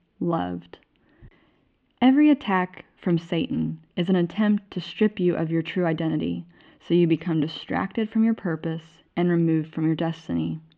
loved. Every attack from Satan is an attempt to strip you of your true identity so you become distracted from your purpose and removed from your destiny.